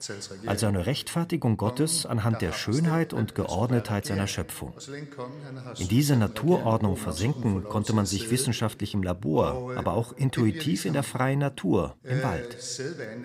also eine Rechtfertigung Gottes anhand der Schönheit und Geordnetheit seiner Schöpfung. In dieser Naturordnung versenken, konnte man sich wissenschaftlich im Labor, aber auch intuitiv in der freien Natur, im Wald.